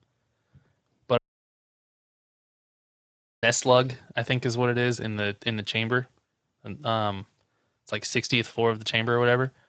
but Nestlug, I think, is what it is in the in the chamber. And, um, it's like sixtieth floor of the chamber or whatever.